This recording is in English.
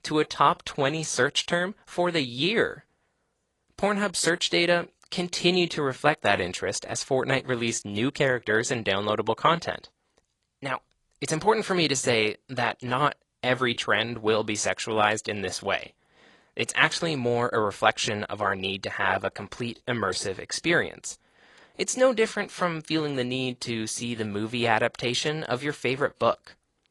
to a top 20 search term for the year. Pornhub search data continued to reflect that interest as Fortnite released new characters and downloadable content. Now, it's important for me to say that not Every trend will be sexualized in this way. It's actually more a reflection of our need to have a complete immersive experience. It's no different from feeling the need to see the movie adaptation of your favorite book.